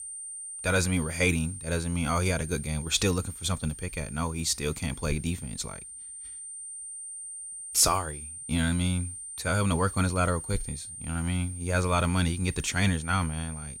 that doesn't mean we're hating that doesn't mean oh he had a good game we're still looking for something to pick at no he still can't play defense like sorry you know what i mean tell him to work on his lateral quickness you know what i mean he has a lot of money he can get the trainers now man